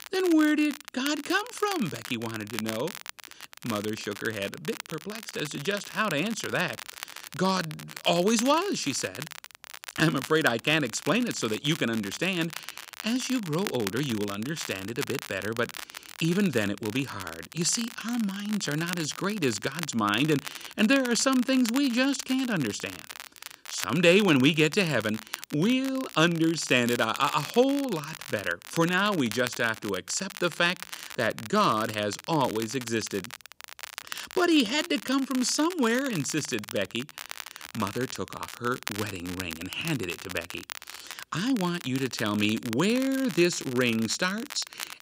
then where did God come from?" Becky wanted to know. Mother shook her head a bit perplexed as to just how to answer that. "God always was," she said. "I'm afraid I can't explain it so that you can understand." as you grow older you will understand it a bit better but even then it will be hard you see our minds are not as great as god's mind and, and there are some things we just can't understand. some day when we get to heaven we'll understand it a, a, a whole lot better for now we just have to accept the fact that god has always existed but he had to come from somewhere insisted becky. Mother took off her wedding ring and handed it to Becky. I want you to tell me where this ring starts